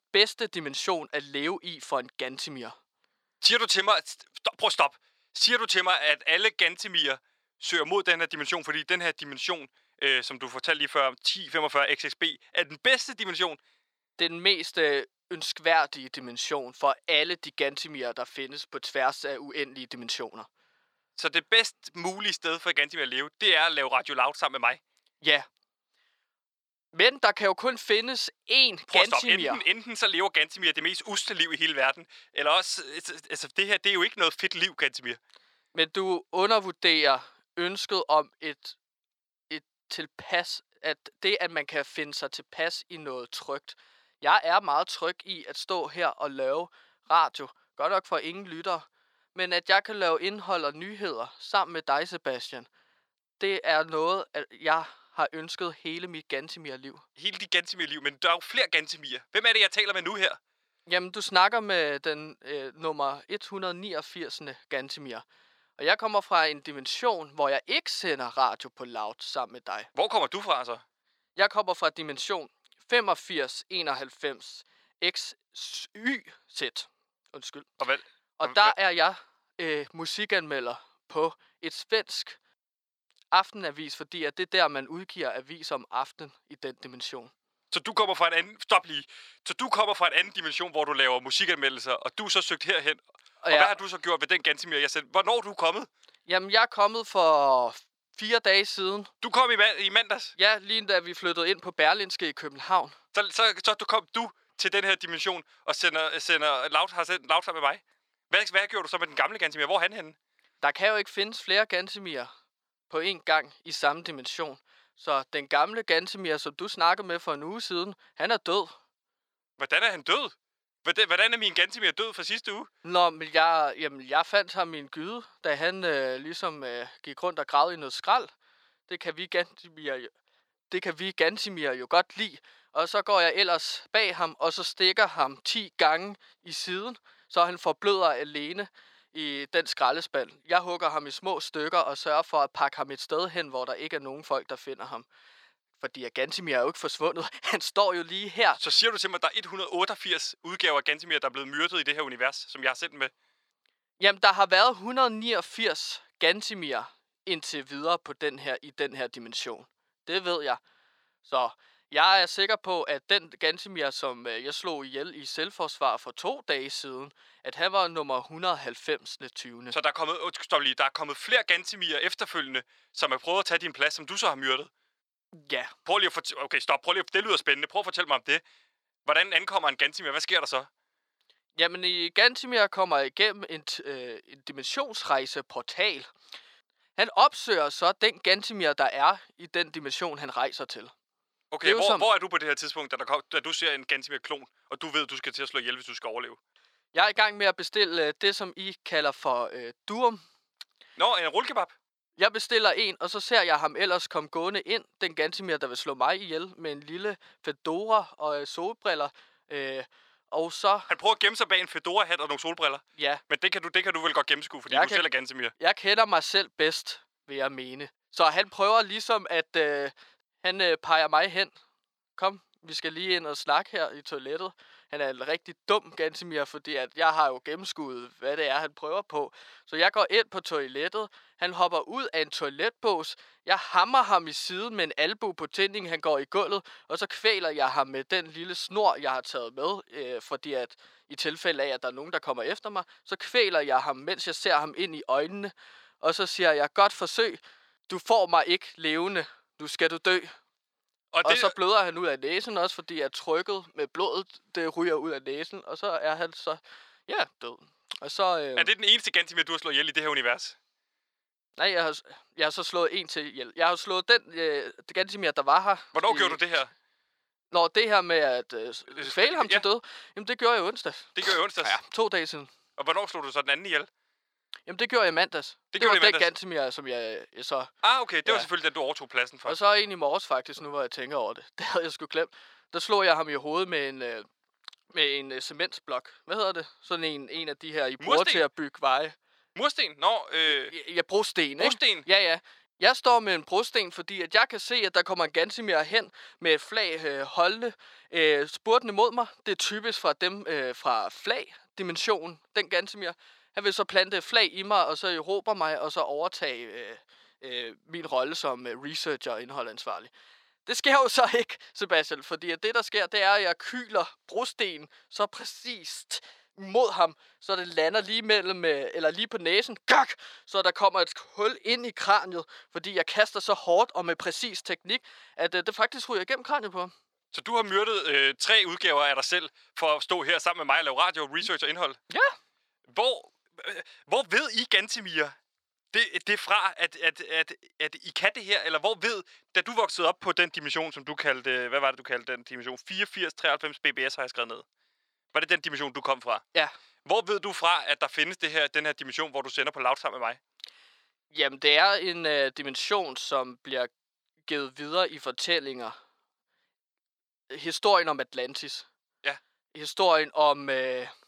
bedste dimension at leve i for en gantimir. Siger du til mig... St- prøv at stop. Siger du til mig, at alle gantimir søger mod den her dimension, fordi den her dimension, øh, som du fortalte lige før 1045XXB, er den bedste dimension? Det er den mest ønskværdige dimension for alle de gantimir, der findes på tværs af uendelige dimensioner. Så det bedst mulige sted for en gantimir at leve, det er at lave Radio Loud sammen med mig? Ja. Men der kan jo kun findes én Gantimir. Enten, enten så lever Gantimir det mest uste liv i hele verden, eller også... Altså, det her, det er jo ikke noget fedt liv, Gantimir. Men du undervurderer ønsket om et, et tilpas, at det, at man kan finde sig tilpas i noget trygt. Jeg er meget tryg i at stå her og lave radio. Godt nok for ingen lytter. Men at jeg kan lave indhold og nyheder sammen med dig, Sebastian, det er noget, at jeg har ønsket hele mit Gantimia-liv. Hele dit Gantimia-liv, men der er jo flere Gantimia. Hvem er det, jeg taler med nu her? Jamen, du snakker med den øh, nummer 189. Gantimia. Og jeg kommer fra en dimension, hvor jeg ikke sender radio på loud sammen med dig. Hvor kommer du fra, så? Altså? Jeg kommer fra dimension 8591XYZ. Undskyld. Arvel. Arvel. Og der Arvel. er jeg øh, musikanmelder på et svensk aftenavis, fordi at det er der, man udgiver avis om aftenen i den dimension. Så du kommer fra en anden... Stop lige. Så du kommer fra en anden dimension, hvor du laver musikanmeldelser, og du er så søgt herhen. Og, og ja. hvad har du så gjort ved den gamle jeg sagde, Hvornår er du kommet? Jamen, jeg er kommet for fire dage siden. Du kom i, ma- i mandags? Ja, lige da vi flyttede ind på Berlinske i København. Så, du så, så, så kom du til den her dimension og sender, sender, laut, har sendt med mig? Hvad, hvad gjorde du så med den gamle ganske Hvor er han henne? Der kan jo ikke findes flere gansemier på en gang i samme dimension. Så den gamle Gantemir, som du snakkede med for en uge siden, han er død. Hvordan er han død? Hvordan er min Gantemir død for sidste uge? Nå, men jeg, fandt ham min gyde, da han øh, ligesom øh, gik rundt og gravede i noget skrald. Det kan, vi Gantimir, det kan vi Gantemier jo godt lide. Og så går jeg ellers bag ham, og så stikker ham 10 gange i siden, så han forbløder alene i den skraldespand. Jeg hugger ham i små stykker og sørger for at pakke ham et sted hen, hvor der ikke er nogen folk, der finder ham. Fordi Gantimir er jo ikke forsvundet. Han står jo lige her. Så siger du til mig, at der er 188 udgaver af Gantimir, der er blevet myrdet i det her univers, som jeg har sendt med? Jamen, der har været 189 Gantimir indtil videre på den her, i den her dimension. Det ved jeg. Så jeg er sikker på, at den Gansimir, som jeg slog ihjel i selvforsvar for to dage siden, at han var nummer 190. 20. Så der er kommet, åh, lige, der er kommet flere Gansimir efterfølgende, som har prøvet at tage din plads, som du så har myrdet. Ja. Prøv lige at for, okay, stop. Prøv lige at det lyder spændende. Prøv at fortælle mig om det. Hvordan ankommer en gantimer? Hvad sker der så? Jamen, i Gansimir kommer igennem en, øh, en, dimensionsrejseportal. Han opsøger så den gantimer, der er i den dimension, han rejser til. Okay, det er hvor, som, hvor er du på det her tidspunkt, da du ser en mere klon og du ved, at du skal til at slå ihjel, hvis du skal overleve? Jeg er i gang med at bestille det, som I kalder for øh, durm. Nå, no, en rullekabab? Jeg bestiller en, og så ser jeg ham ellers komme gående ind, den mere der vil slå mig ihjel med en lille fedora og øh, solbriller. Øh, og så... Han prøver at gemme sig bag en fedora-hat og nogle solbriller? Ja. Men det kan du, det kan du vel godt gemme sig Jeg fordi du kan, selv er Gansimir. Jeg kender mig selv bedst ved jeg mene. Så han prøver ligesom at... Øh, han peger mig hen. Kom, vi skal lige ind og snakke her i toilettet. Han er en rigtig dum ganske mere, fordi jeg har jo gennemskuddet, hvad det er, han prøver på. Så jeg går ind på toilettet. Han hopper ud af en toiletbås. Jeg hammer ham i siden med en albu på tændingen. Han går i gulvet, og så kvæler jeg ham med den lille snor, jeg har taget med. Fordi at i tilfælde af, at der er nogen, der kommer efter mig, så kvæler jeg ham, mens jeg ser ham ind i øjnene. Og så siger jeg, godt forsøg, du får mig ikke levende. Du skal du dø. Og, og det... så bløder han ud af næsen også, fordi jeg er trykket med blodet, det ryger ud af næsen. Og så er han så, ja, død. Og så, øh... Er det den eneste ganske mere, du har slået ihjel i det her univers? Nej, jeg har, jeg har så slået en til ihjel. Jeg har slået den øh, ganske mere, der var her. Hvornår i... gjorde du det her? Nå, det her med at øh, fæle ham til ja. død. Jamen, det gjorde jeg jo Det gjorde jeg jo Ja, naja. To dage siden. Og hvornår slog du så den anden ihjel? Jamen, det gjorde jeg mandags. Det, det gjorde jeg mandags? den som jeg, jeg, så... Ah, okay. Det ja. var selvfølgelig den, du overtog pladsen for. Og så egentlig i morges faktisk, nu hvor jeg tænker over det. Det havde jeg sgu glemt. Der slog jeg ham i hovedet med en, øh, med en øh, cementblok. Hvad hedder det? Sådan en, en af de her, I bruger til at bygge veje. Mursten? Nå, Jeg, øh, jeg ja, ikke? Brosten. Ja, ja. Jeg står med en brosten, fordi at jeg kan se, at der kommer en Gansomier hen med et flag øh, holdende øh, spurtende mod mig. Det er typisk fra dem øh, fra flag dimension, den ganske han vil så plante flag i mig, og så råber mig, og så overtage øh, øh, min rolle som researcher og indholdansvarlig. Det sker jo så ikke, Sebastian, fordi det, der sker, det er, at jeg kyler brosten så præcist mod ham, så det lander lige mellem, eller lige på næsen, Gak! så der kommer et hul ind i kraniet, fordi jeg kaster så hårdt og med præcis teknik, at det faktisk ryger jeg igennem kraniet på Så du har myrdet øh, tre udgaver af dig selv for at stå her sammen med mig og lave radio, research og indhold? Ja. Hvor hvor ved I, Gantimir, det er fra, at, at, at, at I kan det her? Eller hvor ved, da du voksede op på den dimension, som du kaldte... Hvad var det, du kaldte den dimension? 84-93 BBS, har jeg skrevet ned. Var det den dimension, du kom fra? Ja. Hvor ved du fra, at der findes det her den her dimension, hvor du sender på laut sammen med mig? Jamen, det er en uh, dimension, som bliver givet videre i fortællinger. Historien om Atlantis. Ja. Historien om... Uh,